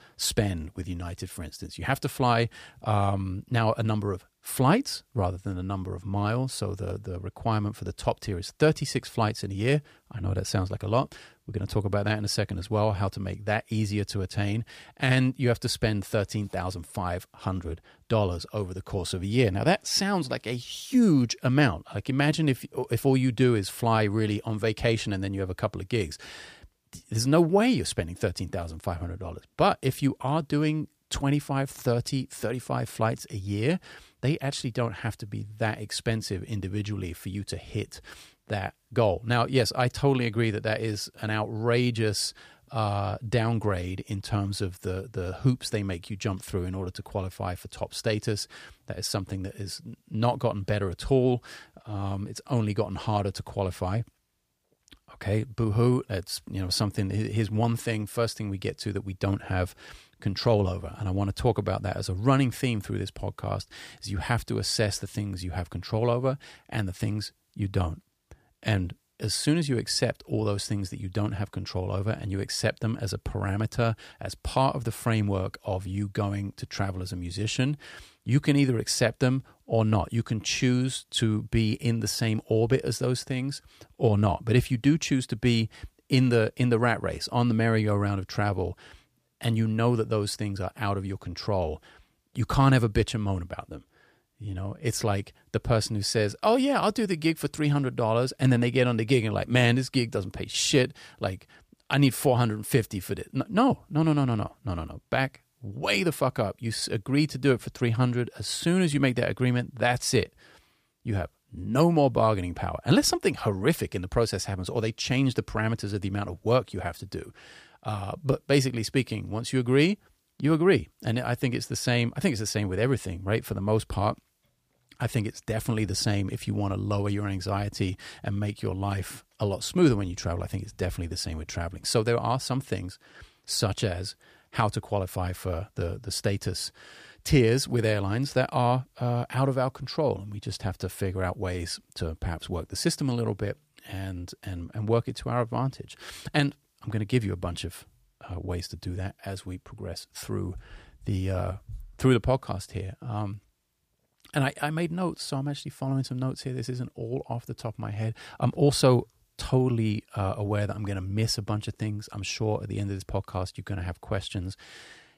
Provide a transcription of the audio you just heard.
spend with United, for instance. You have to fly um, now a number of Flights rather than the number of miles. So, the, the requirement for the top tier is 36 flights in a year. I know that sounds like a lot. We're going to talk about that in a second as well, how to make that easier to attain. And you have to spend $13,500 over the course of a year. Now, that sounds like a huge amount. Like, imagine if, if all you do is fly really on vacation and then you have a couple of gigs. There's no way you're spending $13,500. But if you are doing 25, 30, 35 flights a year. they actually don't have to be that expensive individually for you to hit that goal. now, yes, i totally agree that that is an outrageous uh, downgrade in terms of the the hoops they make you jump through in order to qualify for top status. that is something that has not gotten better at all. Um, it's only gotten harder to qualify. okay, boohoo. that's, you know, something here's one thing, first thing we get to that we don't have control over and i want to talk about that as a running theme through this podcast is you have to assess the things you have control over and the things you don't and as soon as you accept all those things that you don't have control over and you accept them as a parameter as part of the framework of you going to travel as a musician you can either accept them or not you can choose to be in the same orbit as those things or not but if you do choose to be in the in the rat race on the merry go round of travel and you know that those things are out of your control. You can't have a bitch and moan about them. You know, it's like the person who says, "Oh yeah, I'll do the gig for three hundred dollars," and then they get on the gig and like, "Man, this gig doesn't pay shit. Like, I need four hundred and fifty for this." No, no, no, no, no, no, no, no, no. Back way the fuck up. You agreed to do it for three hundred. As soon as you make that agreement, that's it. You have no more bargaining power unless something horrific in the process happens, or they change the parameters of the amount of work you have to do. Uh, but basically speaking, once you agree, you agree, and I think it's the same. I think it's the same with everything, right? For the most part, I think it's definitely the same. If you want to lower your anxiety and make your life a lot smoother when you travel, I think it's definitely the same with traveling. So there are some things, such as how to qualify for the the status tiers with airlines, that are uh, out of our control, and we just have to figure out ways to perhaps work the system a little bit and and and work it to our advantage, and. I'm going to give you a bunch of uh, ways to do that as we progress through the uh, through the podcast here. Um, and I, I made notes, so I'm actually following some notes here. This isn't all off the top of my head. I'm also totally uh, aware that I'm going to miss a bunch of things. I'm sure at the end of this podcast, you're going to have questions.